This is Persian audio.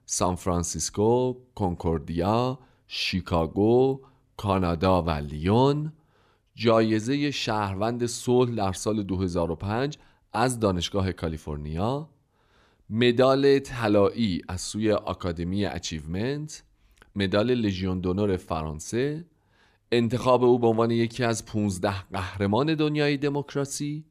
سان فرانسیسکو، کنکوردیا، شیکاگو، کانادا و لیون، جایزه شهروند صلح در سال 2005 از دانشگاه کالیفرنیا مدال طلایی از سوی آکادمی اچیومنت مدال لژیون دونور فرانسه انتخاب او به عنوان یکی از 15 قهرمان دنیای دموکراسی